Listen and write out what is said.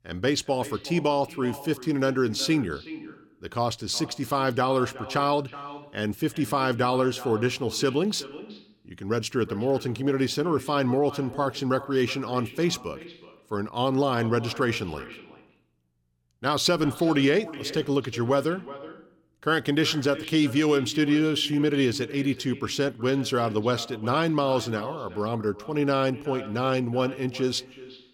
and baseball for t-ball through 15 and under and senior. The cost is $65 per child and $55 for additional siblings you can register at the morrilton community center or find morrilton parks and recreation on facebook for an online registration link now 748 let's take a look at your weather current conditions at the key studios humidity is at 82% winds are out of the west at 9 miles an hour our barometer 29.91 inches